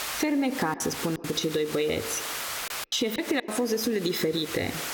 fermeca, să spunem, pe cei doi băieți. Și efectele au fost destul de diferite.